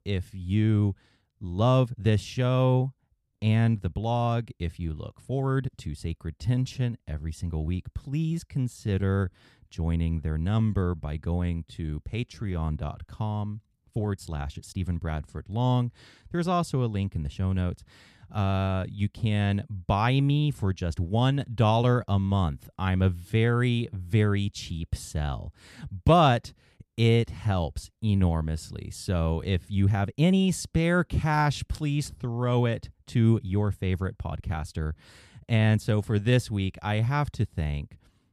if you love this show and the blog, if you look forward to Sacred Tension every single week, please consider joining their number by going to patreon.com. Forward slash it's Stephen Bradford Long. There's also a link in the show notes. Uh, you can buy me for just one dollar a month. I'm a very very cheap sell, but it helps enormously. So if you have any spare cash, please throw it to your favorite podcaster. And so for this week, I have to thank